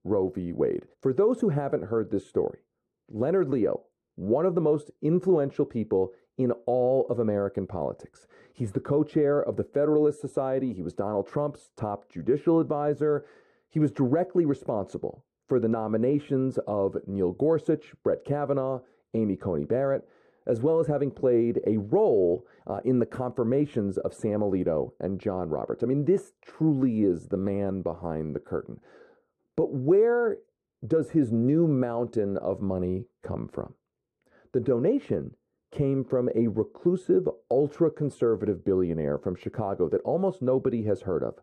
Roe v. Wade. For those who haven't heard this story, Leonard Leo, one of the most influential people in all of American politics. He's the co chair of the Federalist Society. He was Donald Trump's top judicial advisor. He was directly responsible for the nominations of Neil Gorsuch, Brett Kavanaugh, Amy Coney Barrett, as well as having played a role uh, in the confirmations of Sam Alito and John Roberts. I mean, this truly is the man behind the curtain. But where does his new mountain of money come from? The donation came from a reclusive, ultra conservative billionaire from Chicago that almost nobody has heard of,